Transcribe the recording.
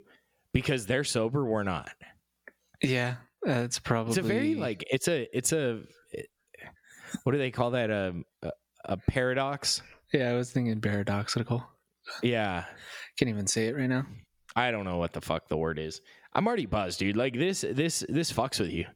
Because they're sober, we're not. Yeah, that's probably. It's a very like it's a it's a. What do they call that? A a paradox. Yeah, I was thinking paradoxical. Yeah, can't even say it right now. I don't know what the fuck the word is. I'm already buzzed, dude. Like this, this, this fucks with you.